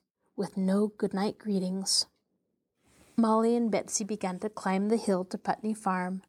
with no good-night greetings molly and betsy began to climb the hill to putney farm